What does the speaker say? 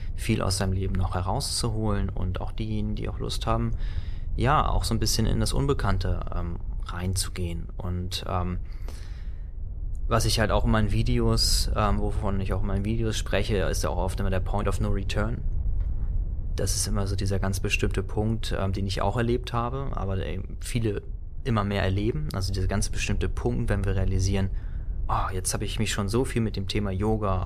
viel aus seinem Leben noch herauszuholen und auch diejenigen, die auch Lust haben, ja, auch so ein bisschen in das Unbekannte ähm, reinzugehen. Und ähm, was ich halt auch in meinen Videos, ähm, wovon ich auch in meinen Videos spreche, ist ja auch oft immer der Point of No Return. Das ist immer so dieser ganz bestimmte Punkt, ähm, den ich auch erlebt habe, aber ey, viele immer mehr erleben. Also dieser ganz bestimmte Punkt, wenn wir realisieren, Ah, oh, jetzt habe ich mich schon so viel mit dem Thema Yoga